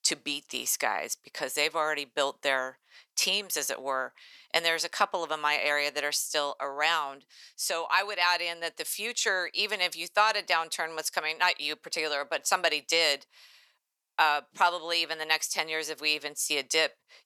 to beat these guys because they've already built their teams as it were and there's a couple of them in my area that are still around so i would add in that the future even if you thought a downturn was coming not you particular but somebody did uh, probably even the next ten years, if we even see a dip,